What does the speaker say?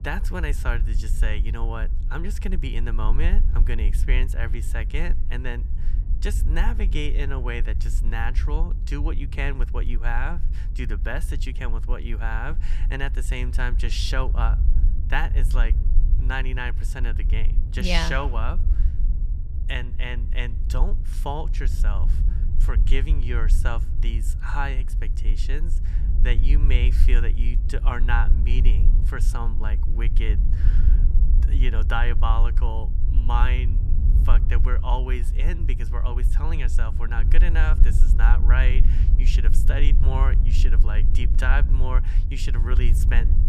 that's when i started to just say you know what i'm just going to be in the moment i'm going to experience every second and then just navigate in a way that just natural, do what you can with what you have, do the best that you can with what you have, and at the same time just show up. That is like 99% of the game. Just yeah. show up. And and and don't fault yourself for giving yourself these high expectations that you may feel that you are not meeting for some like wicked, you know, diabolical mind that we're always in because we're always telling ourselves we're not good enough this is not right you should have studied more you should have like deep dived more you should have really spent